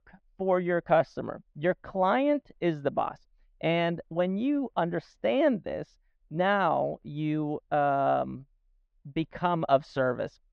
for your customer your client is the boss and when you understand this now you um, become of service